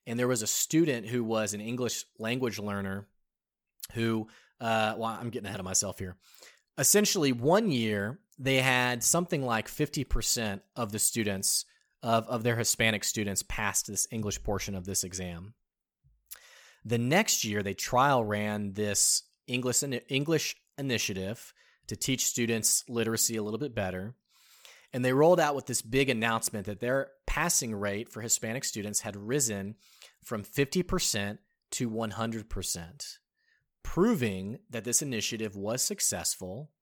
and there was a student who was an English language learner who. Uh, well, I'm getting ahead of myself here. Essentially, one year. They had something like 50% of the students, of, of their Hispanic students, passed this English portion of this exam. The next year, they trial ran this English, English initiative to teach students literacy a little bit better. And they rolled out with this big announcement that their passing rate for Hispanic students had risen from 50% to 100%, proving that this initiative was successful.